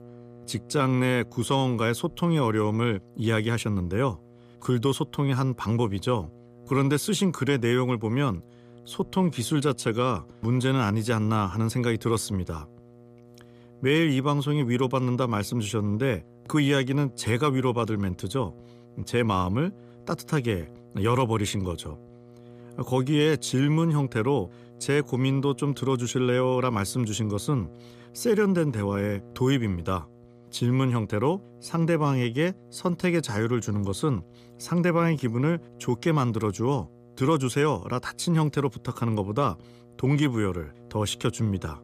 직장 내 구성원과의 소통의 어려움을 이야기하셨는데요. 글도 소통의 한 방법이죠. 그런데 쓰신 글의 내용을 보면 소통 기술 자체가 문제는 아니지 않나 하는 생각이 들었습니다. 매일 이 방송이 위로받는다 말씀 주셨는데 그 이야기는 제가 위로받을 멘트죠. 제 마음을 따뜻하게 열어버리신 거죠. 거기에 질문 형태로 제 고민도 좀 들어주실래요? 라 말씀 주신 것은 세련된 대화의 도입입니다. 질문 형태로 상대방에게 선택의 자유를 주는 것은 상대방의 기분을 좋게 만들어 주어 들어주세요? 라 다친 형태로 부탁하는 것보다 동기부여를 더 시켜줍니다.